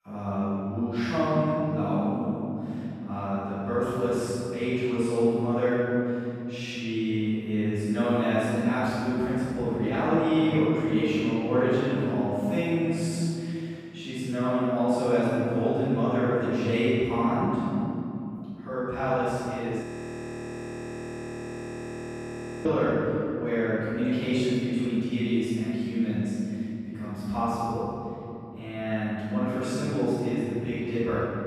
uh, Wu Sheng Lao Mu, uh, the birthless, ageless old mother she is known as an absolute principle of reality or creational origin of all things she's known also as the golden mother of the jade pond her palace is pillar where communications between deities and humans becomes possible and one of her symbols is the big dipper